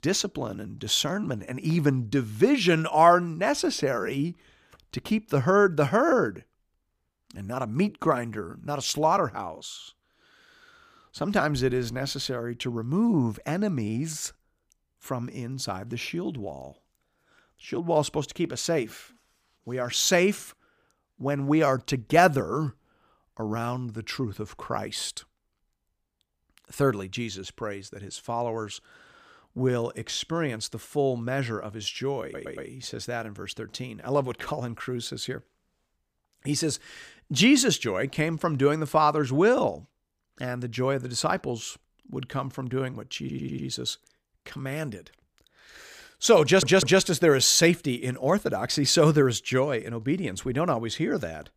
discipline and discernment and even division are necessary to keep the herd the herd and not a meat grinder, not a slaughterhouse. Sometimes it is necessary to remove enemies from inside the shield wall. The shield wall is supposed to keep us safe. We are safe when we are together around the truth of Christ. Thirdly, Jesus prays that his followers. Will experience the full measure of his joy. He says that in verse 13. I love what Colin Cruz says here. He says, Jesus' joy came from doing the Father's will, and the joy of the disciples would come from doing what Jesus commanded. So just as there is safety in orthodoxy, so there is joy in obedience. We don't always hear that.